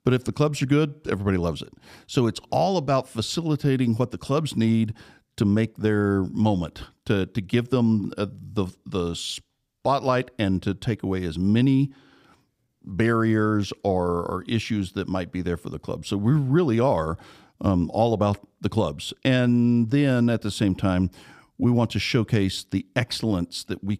but if the clubs are good, everybody loves it. So it's all about facilitating what the clubs need to make their moment, to, to give them a, the, the spotlight and to take away as many barriers or, or issues that might be there for the club. So we really are um, all about the clubs. And then at the same time, we want to showcase the excellence that we